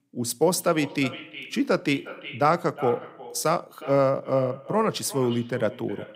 uspostaviti, čitati dakako pronaći svoju literaturu,